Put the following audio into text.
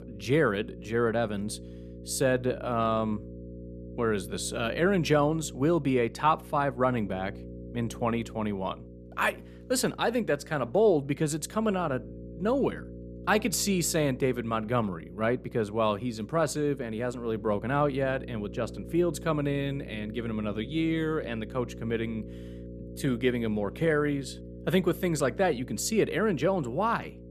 Jared, Jared Evans, said, um, Where is this? Uh, Aaron Jones will be a top five running back in 2021. I, listen, I think that's kind of bold because it's coming out of nowhere. I could see saying David Montgomery, right? Because while he's impressive and he hasn't really broken out yet, and with Justin Fields coming in and giving him another year and the coach committing to giving him more carries, I think with things like that, you can see it. Aaron Jones, why?